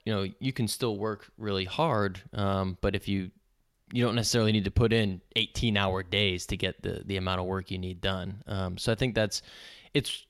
you know you can still work really hard, um, but if you you don't necessarily need to put in eighteen hour days to get the the amount of work you need done. Um, so I think that's it's